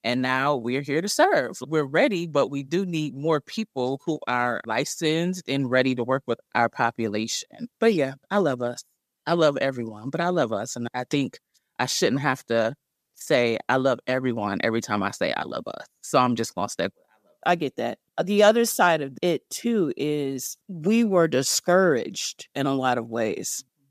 and now we're here to serve. We're ready, but we do need more people who are licensed and ready to work with our population. But yeah, I love us. I love everyone, but I love us, and I think I shouldn't have to say I love everyone every time I say I love us. So I'm just gonna step. I get that. The other side of it too is we were discouraged in a lot of ways